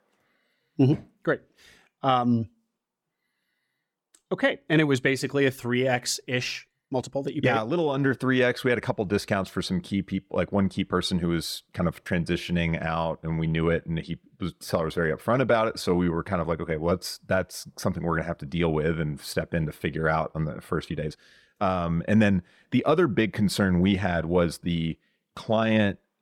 Mm-hmm. Great. Um- Okay, and it was basically a three X ish multiple that you paid. Yeah, a little under three X. We had a couple of discounts for some key people, like one key person who was kind of transitioning out, and we knew it. And he, was, the seller, was very upfront about it. So we were kind of like, okay, well, that's, that's something we're going to have to deal with and step in to figure out on the first few days. Um, and then the other big concern we had was the client